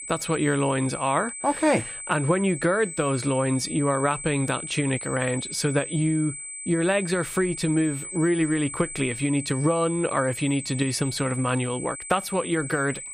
That's what your loins are. Okay. And when you gird those loins, you are wrapping that tunic around so that you your legs are free to move really, really quickly if you need to run or if you need to do some sort of manual work. That's what you're girding.